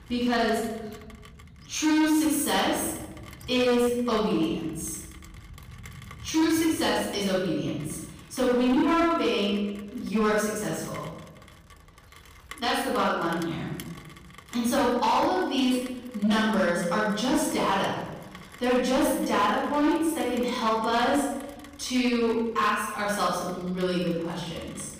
because true success is obedience. True success is obedience. So when you are obeying, you are successful. That's the bottom line here. And so all of these numbers are just data they're just data points that can help us to ask ourselves some really good questions